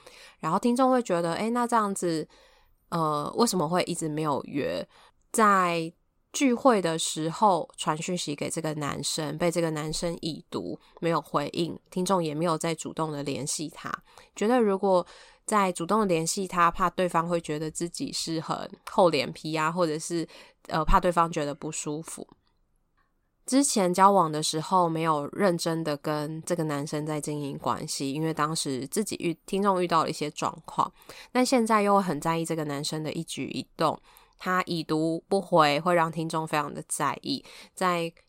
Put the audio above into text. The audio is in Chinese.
然后听众会觉得，哎，那这样子，呃，为什么会一直没有约？在聚会的时候传讯息给这个男生，被这个男生已读没有回应，听众也没有再主动的联系他，觉得如果再主动联系他，怕对方会觉得自己是很厚脸皮呀、啊，或者是呃怕对方觉得不舒服。之前交往的时候没有认真的跟这个男生在经营关系，因为当时自己遇听众遇到了一些状况，但现在又很在意这个男生的一举一动。他已读不回，会让听众非常的在意。在